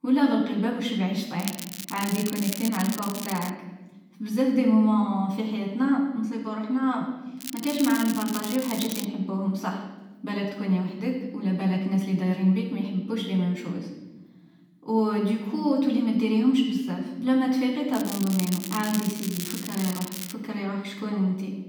ولا غلقي الباب وشبعي شطيح عاودي كونيكتي مع الكور تاعك بزاف دي مومون في حياتنا نصيبو روحنا ما كاش مع من بارطاجيو وحاجات لي نحبوهم صح بالك تكوني وحدك ولا بالك الناس لي دايرين بيك ما يحبوش لي ميم شوز و كو تولي ما ديريهمش بزاف بلا ما تفيقي تابوندونيهم عاودي سيدي فكري روحك فكري روحك شكون انت